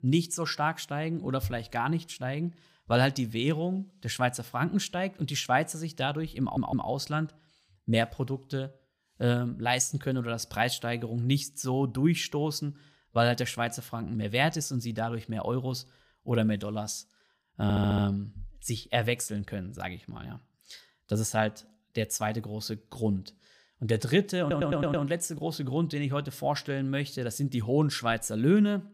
nicht so stark steigen oder vielleicht gar nicht steigen, weil halt die Währung der Schweizer Franken steigt und die Schweizer sich dadurch im Ausland mehr Produkte ähm, leisten können oder das Preissteigerung nicht so durchstoßen, weil halt der Schweizer Franken mehr Wert ist und sie dadurch mehr Euros oder mehr Dollars ähm, sich erwechseln können, sage ich mal. Ja, das ist halt der zweite große Grund. Und der dritte und letzte große Grund, den ich heute vorstellen möchte, das sind die hohen Schweizer Löhne.